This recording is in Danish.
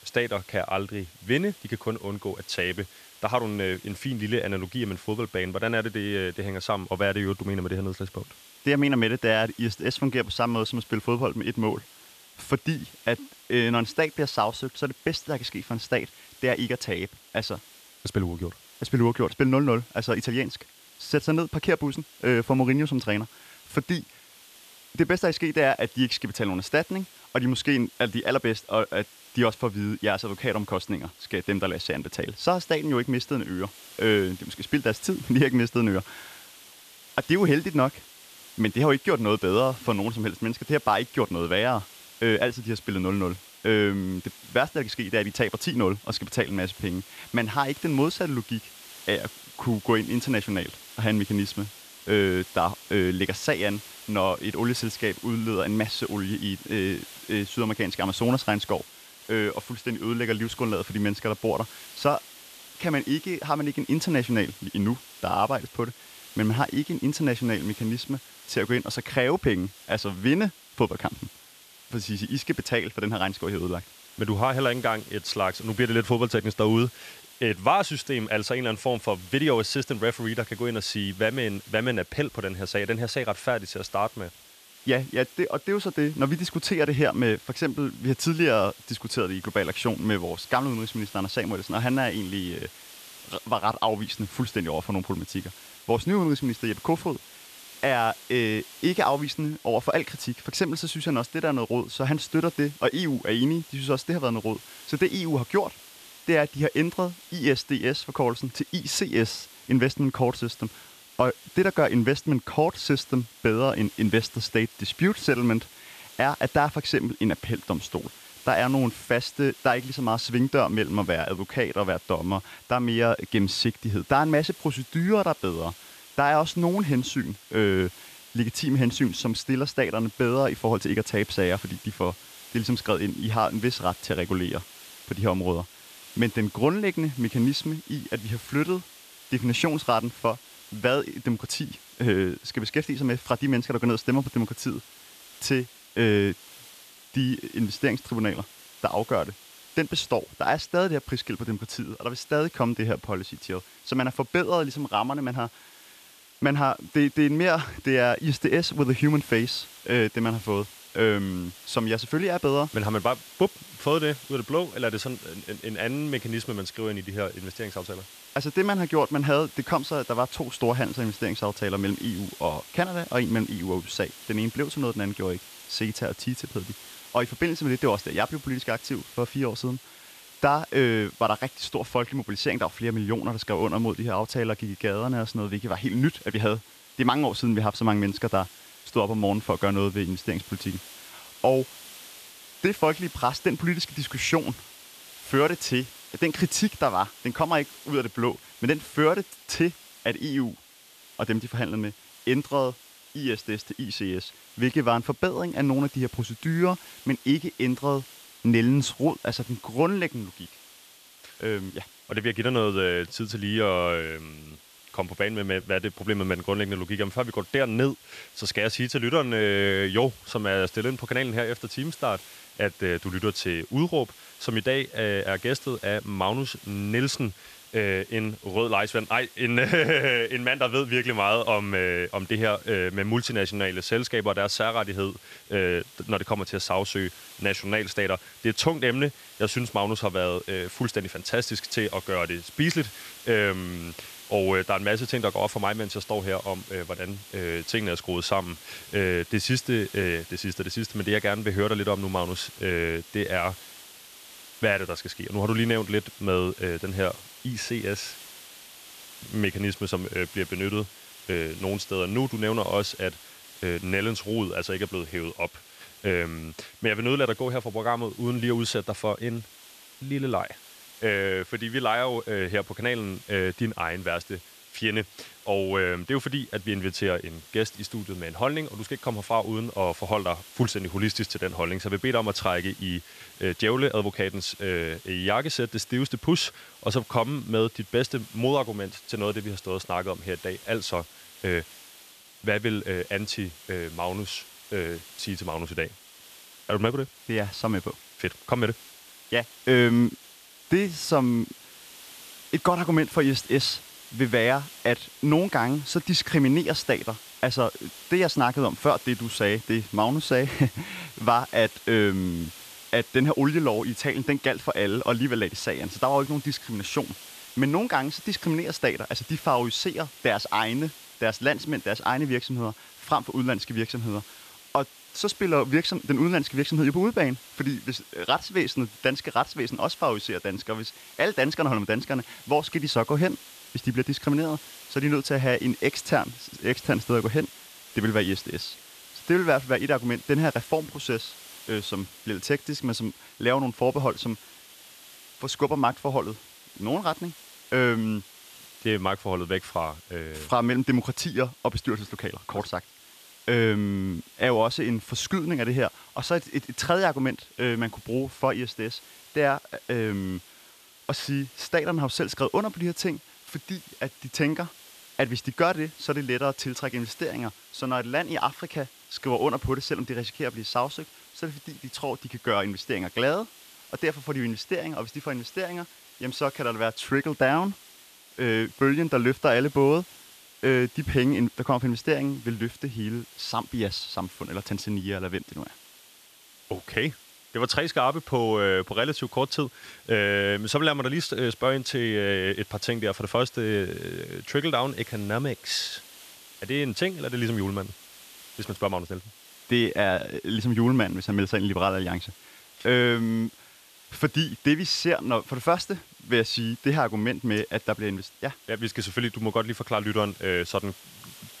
stater kan aldrig vinde, de kan kun undgå at tabe. Der har du en, en fin lille analogi om en fodboldbane. Hvordan er det, det, det hænger sammen, og hvad er det jo, du mener med det her nedslagspunkt? Det, jeg mener med det, det er, at ISDS fungerer på samme måde som at spille fodbold med et mål fordi at øh, når en stat bliver sagsøgt, så er det bedste, der kan ske for en stat, det er ikke at tabe. Altså, at spille uafgjort. At spille uafgjort. Spil 0-0, altså italiensk. Sæt sig ned, parker bussen øh, for Mourinho som træner. Fordi det bedste, der kan ske, det er, at de ikke skal betale nogen erstatning, og de måske er de allerbedste, og at de også får at vide, at jeres advokatomkostninger skal dem, der lader sagen betale. Så har staten jo ikke mistet en øre. Øh, de har måske spildt deres tid, men de har ikke mistet en øre. Og det er uheldigt nok. Men det har jo ikke gjort noget bedre for nogen som helst mennesker. Det har bare ikke gjort noget værre. Øh, altså de har spillet 0-0. Øh, det værste, der kan ske, det er, at de taber 10-0 og skal betale en masse penge. Man har ikke den modsatte logik af at kunne gå ind internationalt og have en mekanisme, øh, der øh, lægger sag an, når et olieselskab udleder en masse olie i sydamerikansk øh, øh, sydamerikanske Amazonas regnskov øh, og fuldstændig ødelægger livsgrundlaget for de mennesker, der bor der. Så kan man ikke, har man ikke en international, lige nu, der arbejdes på det, men man har ikke en international mekanisme til at gå ind og så kræve penge, altså vinde fodboldkampen for at I skal betale for den her regnskog i udlagt. Men du har heller ikke engang et slags, og nu bliver det lidt fodboldteknisk derude, et varesystem, altså en eller anden form for video assistant referee, der kan gå ind og sige, hvad man en, en appel på den her sag? Er den her sag ret færdig til at starte med? Ja, ja det, og det er jo så det, når vi diskuterer det her med, for eksempel, vi har tidligere diskuteret det i Global Aktion med vores gamle udenrigsminister, Anders Samuelsen, og han er egentlig øh, var ret afvisende fuldstændig over for nogle problematikker. Vores nye udenrigsminister, Jeppe Kofod, er øh, ikke afvisende over for al kritik. For eksempel så synes han også, det der er noget råd, så han støtter det, og EU er enige. De synes også, det har været noget råd. Så det EU har gjort, det er, at de har ændret ISDS-forkortelsen til ICS, Investment Court System. Og det, der gør Investment Court System bedre end Investor State Dispute Settlement, er, at der er for eksempel en appeldomstol. Der er nogle faste, der er ikke lige så meget svingdør mellem at være advokat og være dommer. Der er mere gennemsigtighed. Der er en masse procedurer, der er bedre der er også nogle hensyn, øh, legitime hensyn, som stiller staterne bedre i forhold til ikke at tabe sager, fordi de får, det er ligesom skrevet ind, I har en vis ret til at regulere på de her områder. Men den grundlæggende mekanisme i, at vi har flyttet definitionsretten for, hvad demokrati øh, skal beskæftige sig med, fra de mennesker, der går ned og stemmer på demokratiet, til øh, de investeringstribunaler, der afgør det, den består. Der er stadig det her på demokratiet, og der vil stadig komme det her policy til. Så man har forbedret ligesom, rammerne, man har, man har, det, det, er mere, det er yes, ISDS with a human face, øh, det man har fået, øhm, som jeg ja, selvfølgelig er bedre. Men har man bare bup, fået det ud af det blå, eller er det sådan en, en, anden mekanisme, man skriver ind i de her investeringsaftaler? Altså det, man har gjort, man havde, det kom så, at der var to store handels- og investeringsaftaler mellem EU og Kanada, og en mellem EU og USA. Den ene blev så noget, den anden gjorde ikke. CETA og TTIP hed de. Og i forbindelse med det, det var også der, jeg blev politisk aktiv for fire år siden, der øh, var der rigtig stor folkelig mobilisering. Der var flere millioner, der skrev under mod de her aftaler og gik i gaderne og sådan noget, hvilket var helt nyt, at vi havde. Det er mange år siden, vi har haft så mange mennesker, der stod op om morgenen for at gøre noget ved investeringspolitikken. Og det folkelige pres, den politiske diskussion, førte til, at den kritik, der var, den kommer ikke ud af det blå, men den førte til, at EU og dem, de forhandlede med, ændrede ISDS til ICS, hvilket var en forbedring af nogle af de her procedurer, men ikke ændrede, Nellens rod, altså den grundlæggende logik. Øhm, ja. Og det vil jeg give dig noget øh, tid til lige at... Øh komme på banen med, med, hvad er det problemet med den grundlæggende logik? Jamen, før vi går derned, så skal jeg sige til lytteren, øh, jo, som er stillet ind på kanalen her efter timestart, at øh, du lytter til Udråb, som i dag øh, er gæstet af Magnus Nielsen, øh, en rød lejsvand. Nej, en, øh, en mand, der ved virkelig meget om, øh, om det her øh, med multinationale selskaber og deres særrettighed, øh, når det kommer til at sagsøge nationalstater. Det er et tungt emne. Jeg synes, Magnus har været øh, fuldstændig fantastisk til at gøre det spiseligt. Øh, og øh, der er Masser ting der går op for mig, mens jeg står her om hvordan tingene er skruet sammen. Det sidste, det sidste, det sidste, men det jeg gerne vil høre dig lidt om nu, Magnus, det er hvad er det der skal ske? Nu har du lige nævnt lidt med den her ICS-mekanisme, som bliver benyttet nogle steder. Nu du nævner også, at Naldens rod altså ikke er blevet hævet op. Men jeg vil nødlet dig gå her fra programmet uden lige at udsætte dig for en lille leg. Øh, fordi vi leger jo øh, her på kanalen øh, Din egen værste fjende Og øh, det er jo fordi at vi inviterer en gæst I studiet med en holdning Og du skal ikke komme herfra uden at forholde dig Fuldstændig holistisk til den holdning Så vi beder om at trække i øh, djævleadvokatens øh, Jakkesæt, det stiveste pus Og så komme med dit bedste modargument Til noget af det vi har stået og snakket om her i dag Altså øh, Hvad vil øh, Anti øh, Magnus øh, Sige til Magnus i dag Er du med på det? Det er jeg så med på Fedt, kom med det Ja, øh... Det som et godt argument for ISS vil være, at nogle gange så diskriminerer stater. Altså det jeg snakkede om før, det du sagde, det Magnus sagde, var, at, øhm, at den her olielov i Italien, den galt for alle, og alligevel lagde i sagen. Så der var jo ikke nogen diskrimination. Men nogle gange så diskriminerer stater. Altså de favoriserer deres egne, deres landsmænd, deres egne virksomheder frem for udenlandske virksomheder så spiller virksom... den udenlandske virksomhed jo på udbanen, Fordi hvis retsvæsenet, det danske retsvæsen også favoriserer danskere, hvis alle danskerne holder med danskerne, hvor skal de så gå hen, hvis de bliver diskrimineret? Så er de nødt til at have en ekstern, ekstern sted at gå hen. Det vil være ISDS. Så det vil i hvert fald være et argument. Den her reformproces, øh, som bliver lidt teknisk, men som laver nogle forbehold, som forskubber magtforholdet i nogen retning. Øhm, det er magtforholdet væk fra... Øh... Fra mellem demokratier og bestyrelseslokaler, kort sagt er jo også en forskydning af det her. Og så et, et, et tredje argument, øh, man kunne bruge for ISDS, det er øh, at sige, at staterne har jo selv skrevet under på de her ting, fordi at de tænker, at hvis de gør det, så er det lettere at tiltrække investeringer. Så når et land i Afrika skriver under på det, selvom de risikerer at blive sagsøgt, så er det fordi, de tror, at de kan gøre investeringer glade, og derfor får de jo investeringer, og hvis de får investeringer, jamen så kan der da være trickle down øh, bølgen, der løfter alle både. Øh, de penge, der kommer fra investeringen, vil løfte hele Zambias samfund, eller Tanzania, eller hvem det nu er. Okay. Det var tre skarpe på, øh, på relativt kort tid. Øh, men så man da lige spørge ind til øh, et par ting der. For det første, øh, trickle-down economics. Er det en ting, eller er det ligesom julemanden? Hvis man spørger Magnus Nielsen. Det er ligesom julemanden, hvis han melder sig ind i en liberal alliance. Øh, fordi det, vi ser... når For det første vil at sige det her argument med at der bliver investeret. Ja. ja. vi skal selvfølgelig. Du må godt lige forklare lytteren øh,